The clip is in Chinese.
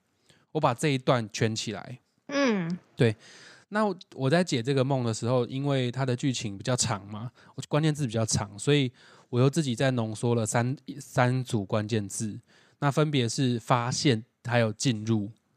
，我把这一段圈起来。嗯，对。那我在解这个梦的时候，因为它的剧情比较长嘛，关键字比较长，所以我又自己在浓缩了三三组关键字。那分别是发现，还有进入